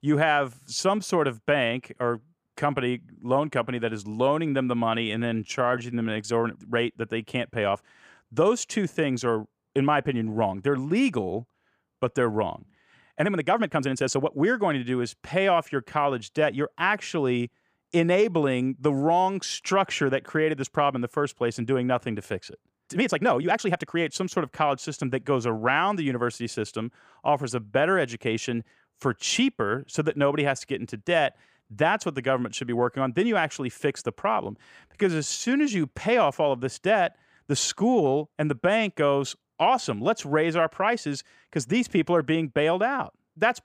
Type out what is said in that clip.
you have some sort of bank or. Company, loan company that is loaning them the money and then charging them an exorbitant rate that they can't pay off. Those two things are, in my opinion, wrong. They're legal, but they're wrong. And then when the government comes in and says, so what we're going to do is pay off your college debt, you're actually enabling the wrong structure that created this problem in the first place and doing nothing to fix it. To me, it's like, no, you actually have to create some sort of college system that goes around the university system, offers a better education for cheaper so that nobody has to get into debt that's what the government should be working on then you actually fix the problem because as soon as you pay off all of this debt the school and the bank goes awesome let's raise our prices because these people are being bailed out that's